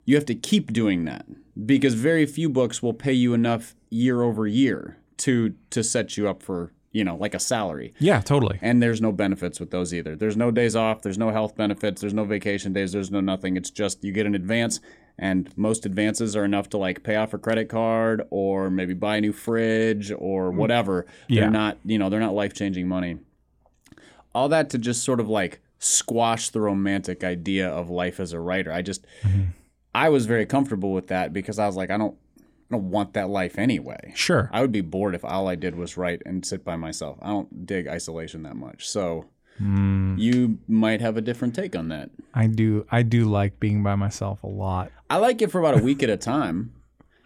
you have to keep doing that because very few books will pay you enough year over year to, to set you up for, you know, like a salary. Yeah, totally. And there's no benefits with those either. There's no days off. There's no health benefits. There's no vacation days. There's no nothing. It's just you get an advance, and most advances are enough to like pay off a credit card or maybe buy a new fridge or whatever. They're yeah. not, you know, they're not life changing money. All that to just sort of like, squash the romantic idea of life as a writer. I just mm-hmm. I was very comfortable with that because I was like I don't I don't want that life anyway. Sure. I would be bored if all I did was write and sit by myself. I don't dig isolation that much. So mm. you might have a different take on that. I do. I do like being by myself a lot. I like it for about a week at a time.